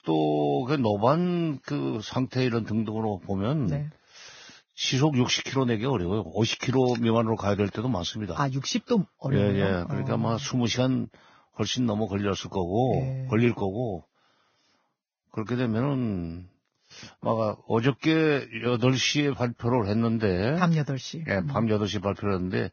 노반 그 상태 이런 등등으로 보면 네. 시속 60km 내게 어려워요. 50km 미만으로 가야 될 때도 많습니다. 아, 60도 어려워요. 예, 예. 그러니까 아마 어. 20시간 훨씬 넘어 걸렸을 거고 예. 걸릴 거고 그렇게 되면은 막 어저께 8시에 발표를 했는데 밤 8시. 예, 뭐. 밤 8시 발표를 했는데